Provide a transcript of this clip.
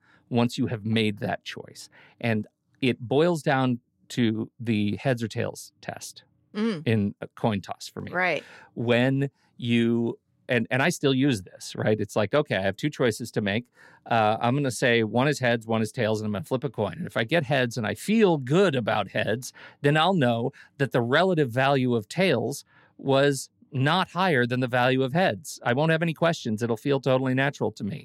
once you have made that choice? And it boils down to the heads or tails test mm. in a coin toss for me. Right. When you and And I still use this, right? It's like, okay, I have two choices to make. Uh, I'm going to say one is heads, one is tails, and I'm gonna flip a coin. And if I get heads and I feel good about heads, then I'll know that the relative value of tails was not higher than the value of heads. I won't have any questions. It'll feel totally natural to me.